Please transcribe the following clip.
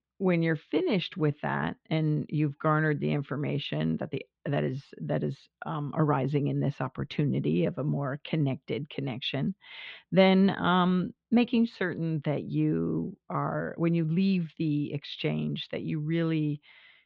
when you're finished with that and you've garnered the information that the that is that is um, arising in this opportunity of a more connected connection then um, making certain that you are when you leave the exchange that you really